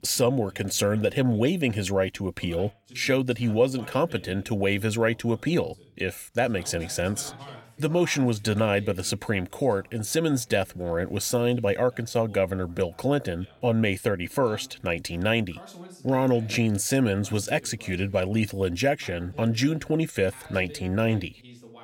some were concerned that him waiving his right to appeal. Showed that he wasn't competent to waive his right to appeal, if that makes any sense. The motion was denied by the Supreme Court, and Simmons' death warrant was signed by Arkansas Governor Bill Clinton on May 31, 1990. Ronald Gene Simmons was executed by lethal injection on June 25, 1990.